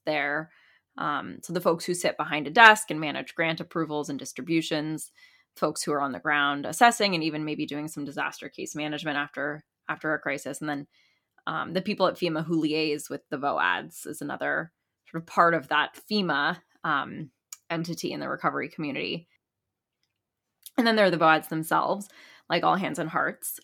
there. Um, so the folks who sit behind a desk and manage grant approvals and distributions, folks who are on the ground assessing and even maybe doing some disaster case management after after a crisis, and then. Um, the people at FEMA who liaise with the VOADs is another sort of part of that FEMA um, entity in the recovery community. And then there are the VOADs themselves, like All Hands and Hearts,